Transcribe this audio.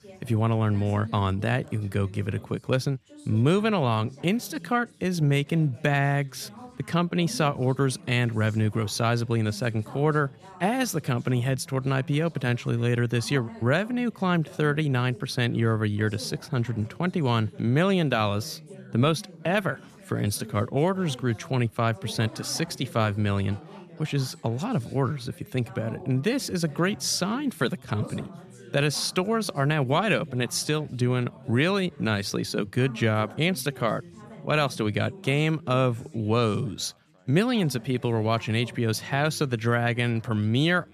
if you want to learn more on that, you can go give it a quick listen. Moving along, Instacart is making bags. The company saw orders and revenue grow sizably in the second quarter as the company heads toward an IPO potentially later this year. Revenue climbed 39% year over year to $621 million, the most ever. For Instacart, orders grew 25% to 65 million, which is a lot of orders if you think about it. And this is a great sign for the company that as stores are now wide open, it's still doing really nicely. So good job Instacart. What else do we got? Game of Woes. Millions of people were watching HBO's House of the Dragon premiere